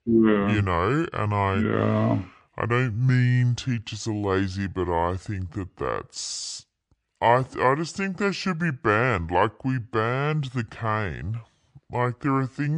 you know and i yeah. i don't mean teachers are lazy but i think that that's i i just think they should be banned like we banned the cane like there are